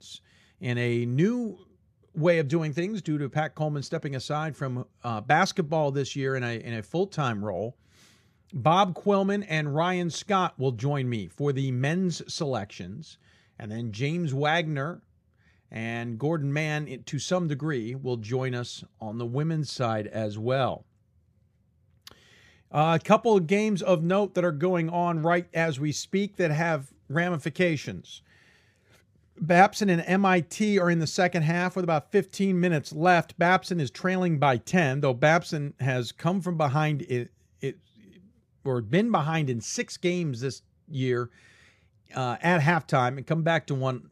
In a new way of doing things, due to Pat Coleman stepping aside from uh, basketball this year in a, in a full time role, Bob Quillman and Ryan Scott will join me for the men's selections. And then James Wagner and Gordon Mann, to some degree, will join us on the women's side as well. Uh, a couple of games of note that are going on right as we speak that have ramifications. Babson and MIT are in the second half with about 15 minutes left. Babson is trailing by 10, though Babson has come from behind it, it, or been behind in six games this year uh, at halftime and come back to one